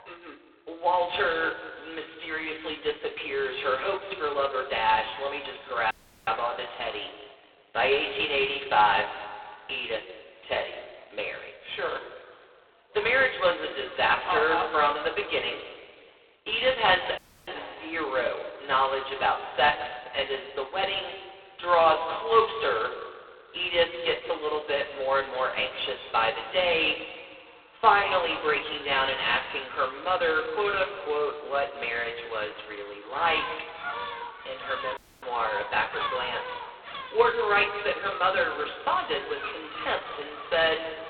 mm-hmm. walter mysteriously disappears her hopes for love lover dash let me just grab onto teddy by 1885 edith teddy mary sure the marriage was a disaster uh-huh. from the beginning edith has zero knowledge about sex and as the wedding draws closer edith gets a little bit more and more anxious by the day finally breaking down and asking her mother quote-unquote what marriage was really like in her memoir a backward glance Wharton writes that her mother responded with contempt and said,